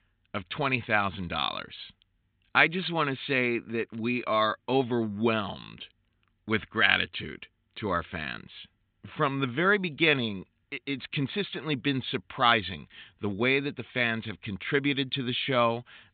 Of $20,000. I just want to say that we are overwhelmed with gratitude to our fans. From the very beginning, it's consistently been surprising the way that the fans have contributed to the show